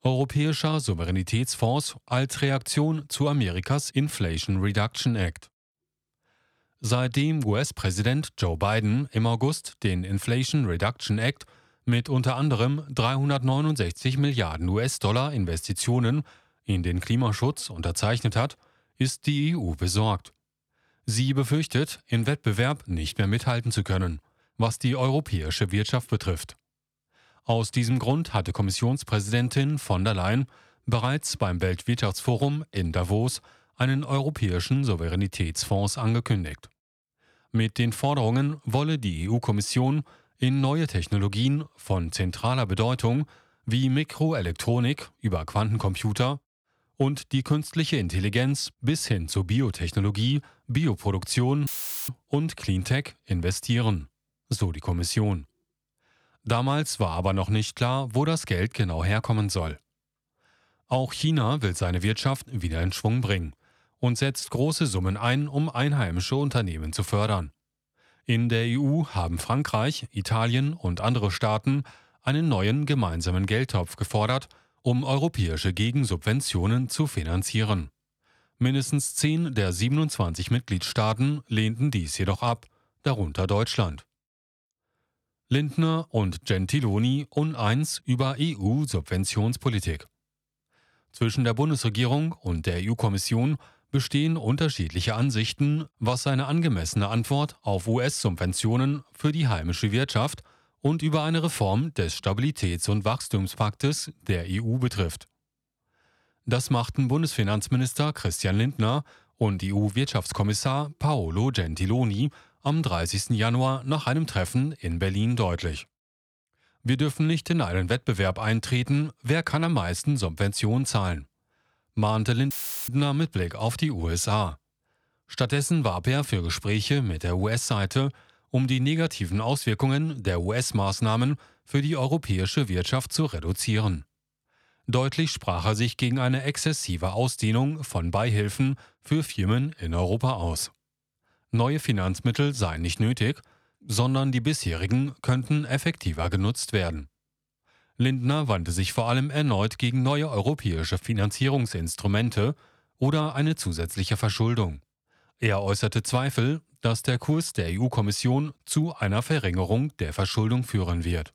Europäischer Souveränitätsfonds als Reaktion zu Amerikas Inflation Reduction Act Seitdem US-Präsident Joe Biden im August den Inflation Reduction Act mit unter anderem 369 Milliarden US-Dollar Investitionen in den Klimaschutz unterzeichnet hat, ist die EU besorgt. Sie befürchtet, im Wettbewerb nicht mehr mithalten zu können, was die europäische Wirtschaft betrifft. Aus diesem Grund hatte Kommissionspräsidentin von der Leyen bereits beim Weltwirtschaftsforum in Davos einen europäischen Souveränitätsfonds angekündigt. Mit den Forderungen wolle die EU-Kommission in neue Technologien von zentraler Bedeutung wie Mikroelektronik über Quantencomputer, und die künstliche Intelligenz bis hin zu Biotechnologie, Bioproduktion und Cleantech investieren, so die Kommission. Damals war aber noch nicht klar, wo das Geld genau herkommen soll. Auch China will seine Wirtschaft wieder in Schwung bringen und setzt große Summen ein, um einheimische Unternehmen zu fördern. In der EU haben Frankreich, Italien und andere Staaten einen neuen gemeinsamen Geldtopf gefordert um europäische Gegensubventionen zu finanzieren. Mindestens zehn der 27 Mitgliedstaaten lehnten dies jedoch ab, darunter Deutschland. Lindner und Gentiloni uneins über EU-Subventionspolitik Zwischen der Bundesregierung und der EU-Kommission bestehen unterschiedliche Ansichten, was eine angemessene Antwort auf US-Subventionen für die heimische Wirtschaft und über eine Reform des Stabilitäts- und Wachstumspaktes der EU betrifft. Das machten Bundesfinanzminister Christian Lindner und EU-Wirtschaftskommissar Paolo Gentiloni am 30. Januar nach einem Treffen in Berlin deutlich. Wir dürfen nicht in einen Wettbewerb eintreten, wer kann am meisten Subventionen zahlen, mahnte Lindner mit Blick auf die USA. Stattdessen warb er für Gespräche mit der US-Seite, um die negativen Auswirkungen der US-Maßnahmen für die europäische Wirtschaft zu reduzieren. Deutlich sprach er sich gegen eine exzessive Ausdehnung von Beihilfen für Firmen in Europa aus. Neue Finanzmittel seien nicht nötig, sondern die bisherigen könnten effektiver genutzt werden. Lindner wandte sich vor allem erneut gegen neue europäische Finanzierungsinstrumente oder eine zusätzliche Verschuldung. Er äußerte Zweifel, dass der Kurs der EU-Kommission zu einer Verringerung der Verschuldung führen wird.